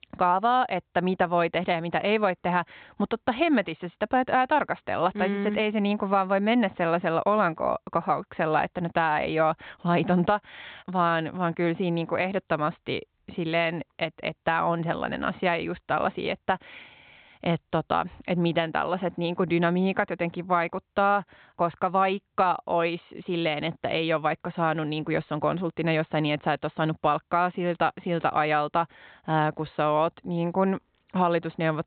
Kaavaa, että mitä voi tehdä ja mitä ei voi tehdä, mutta totta hemmetissä sitä päätää tarkastella. Mm. Tai siis, että ei se niinku vaan voi mennä sellaisella olankohauksella, että no tämä ei ole laitonta, vaan, vaan kyllä siinä niinku ehdottomasti silleen, että et tämä on sellainen asia ja just tällaisia, että että tota, et miten tällaiset niin kuin dynamiikat jotenkin vaikuttaa, koska vaikka olisi silleen, että ei ole vaikka saanut, niin kuin jos on konsulttina jossain, niin että sä et ole saanut palkkaa siltä, siltä ajalta, ää, kun sä oot niin kuin